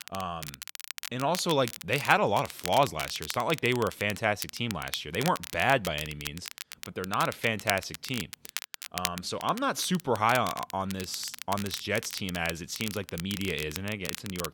um, and also like they had a lot of flaws last year it's not like they were a fantastic team last year they weren't bad by any means but they're not a fantastic team um, so I'm not super high on, on this on this Jets team as it seems like the media is, and again, it's a New